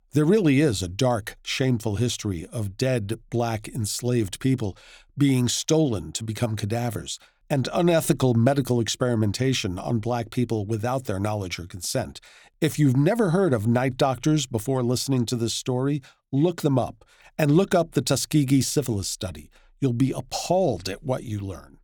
There really is a dark, shameful history of dead, black enslaved people being stolen to become cadavers and unethical medical experimentation on black people without their knowledge or consent. If you've never heard of night doctors before listening to this story, look them up and look up the Tuskegee Syphilis Study. You'll be appalled at what you learn.